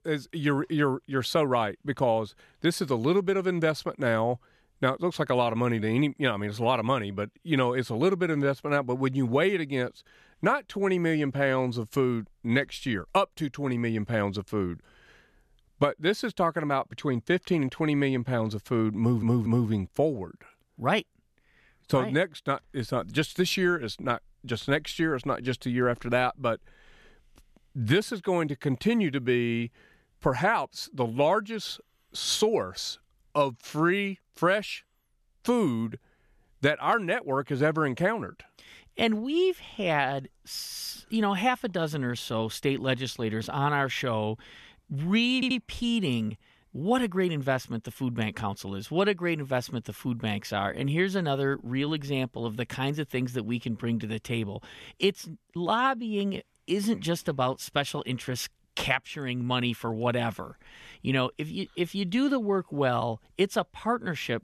as you're you're you're so right because this is a little bit of investment now now it looks like a lot of money to any you know I mean it's a lot of money, but you know it's a little bit of investment now, but when you weigh it against not twenty million pounds of food next year, up to twenty million pounds of food, but this is talking about between fifteen and twenty million pounds of food moving forward right, so right. next not, it's not just this year it's not just next year it's not just a year after that, but this is going to continue to be. Perhaps the largest source of free, fresh food that our network has ever encountered. And we've had, you know, half a dozen or so state legislators on our show repeating what a great investment the Food Bank Council is, what a great investment the food banks are. And here's another real example of the kinds of things that we can bring to the table. It's lobbying isn't just about special interest capturing money for whatever. You know, if you if you do the work well, it's a partnership